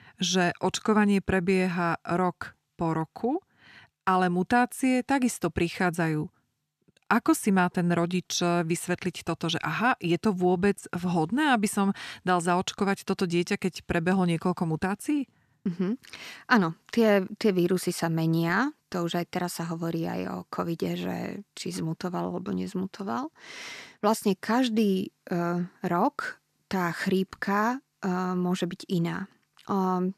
že očkovanie prebieha rok po roku, ale mutácie takisto prichádzajú? Ako si má ten rodič vysvetliť toto, že aha, je to vôbec vhodné, aby som dal zaočkovať toto dieťa, keď prebehlo niekoľko mutácií? Mm-hmm. Áno, tie, tie vírusy sa menia. To už aj teraz sa hovorí aj o covide, že či zmutoval alebo nezmutoval. Vlastne každý rok tá chrípka môže byť iná.